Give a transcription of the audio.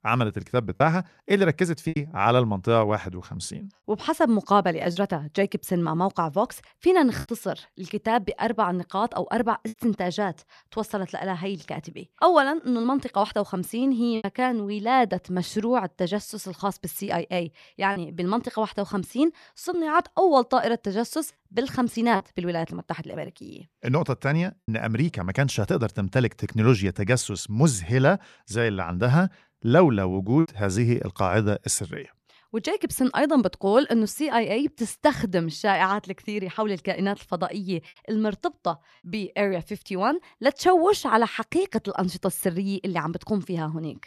عملت الكتاب بتاعها اللي ركزت فيه على المنطقة 51 وبحسب مقابلة أجرتها جايكبسن مع موقع فوكس فينا نختصر الكتاب بأربع نقاط أو أربع استنتاجات توصلت لها هي الكاتبة أولاً أن المنطقة 51 هي مكان ولادة مشروع التجسس الخاص بالسي آي آي يعني بالمنطقة 51 صنعت أول طائرة تجسس بالخمسينات بالولايات المتحدة الأمريكية النقطة الثانية أن أمريكا ما كانش هتقدر تمتلك تكنولوجيا تجسس مذهلة زي اللي عندها لولا وجود هذه القاعدة السرية وجايكبسن أيضا بتقول أنه السي آي آي بتستخدم الشائعات الكثيرة حول الكائنات الفضائية المرتبطة ب Area 51 لتشوش على حقيقة الأنشطة السرية اللي عم بتقوم فيها هناك